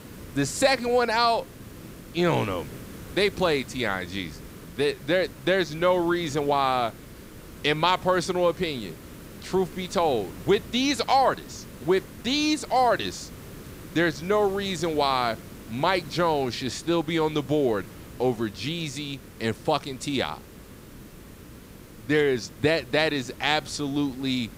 The second one out, you don't know me. They played T.I. and Jeezy. There's no reason why, in my personal opinion, truth be told, with these artists, with these artists, there's no reason why Mike Jones should still be on the board over Jeezy and fucking TI. There is that that is absolutely